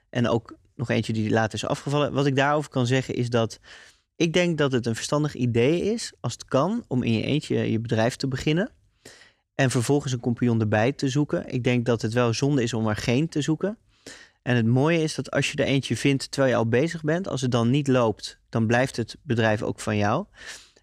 En ook nog eentje die later is afgevallen. Wat ik daarover kan zeggen is dat... Ik denk dat het een verstandig idee is, als het kan, om in je eentje je bedrijf te beginnen. En vervolgens een kompion erbij te zoeken. Ik denk dat het wel zonde is om er geen te zoeken. En het mooie is dat als je er eentje vindt terwijl je al bezig bent, als het dan niet loopt, dan blijft het bedrijf ook van jou.